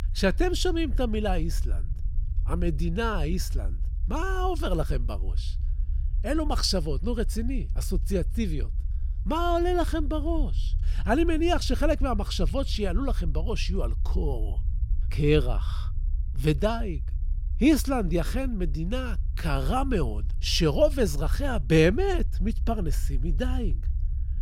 כשאתם שומעים את המילה איסלנד, המדינה איסלנד, מה עובר לכם בראש? אלו מחשבות, נו רציני, אסוציאטיביות. מה עולה לכם בראש? אני מניח שחלק מהמחשבות שיעלו לכם בראש יהיו על קור, קרח ודיג. איסלנד היא אכן מדינה קרה מאוד, שרוב אזרחיה באמת מתפרנסים מדייג.